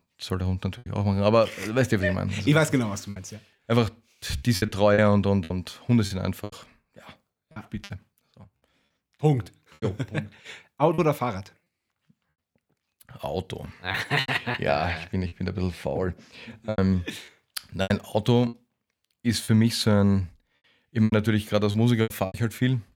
soll der Hund natürlich auch machen, aber also, weißt du, was ich meine? Also, ich weiß genau, was du meinst, ja. Einfach diese Treue und, und, und. Hunde sind einfach, ja, bitte. Ja. So. Punkt. Jo, Punkt. Auto oder Fahrrad? Auto. ja, ich bin, ich bin ein bisschen faul. Ähm, nein, Auto ist für mich so ein... Ich meine natürlich, gerade als Musiker fahre ich halt viel,